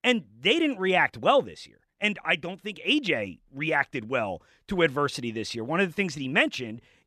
And they didn't react well this year and i don't think aj reacted well to adversity this year one of the things that he mentioned